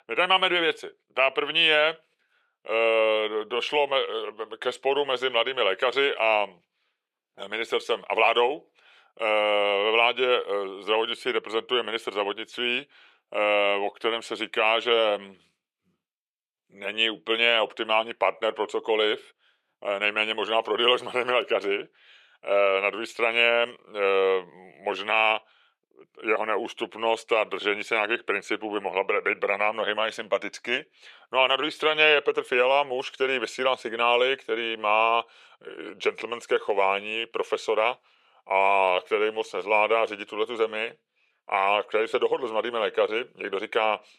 My tady máme dvě věci. Ta první je, došlo ke sporu mezi mladými lékaři a ministerstvem a vládou. Ve vládě zdravotnictví reprezentuje minister zavodnictví, o kterém se říká, že není úplně optimální partner pro cokoliv, nejméně možná pro dílo s mladými lékaři. Na druhé straně možná jeho neústupnost a držení se nějakých principů by mohla být braná mnohými mají sympaticky. No a na druhé straně je Petr Fiala, muž, který vysílá signály, který má gentlemanské chování profesora a který moc nezvládá řídit tuhle zemi a který se dohodl s mladými lékaři. Někdo říká,